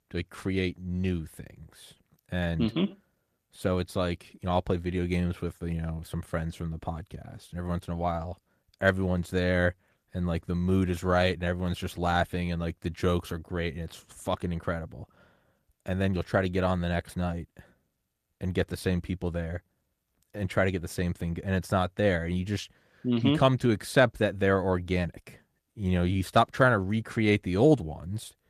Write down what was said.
to like create new things and mm-hmm. So, it's like you know I'll play video games with you know some friends from the podcast, and every once in a while everyone's there, and like the mood is right, and everyone's just laughing, and like the jokes are great, and it's fucking incredible and then you'll try to get on the next night and get the same people there and try to get the same thing and it's not there, and you just mm-hmm. you come to accept that they're organic, you know you stop trying to recreate the old ones.